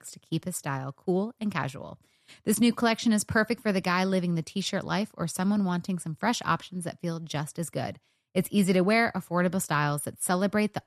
to keep his style cool and casual. This new collection is perfect for the guy living the t-shirt life or someone wanting some fresh options that feel just as good. It's easy to wear, affordable styles that celebrate the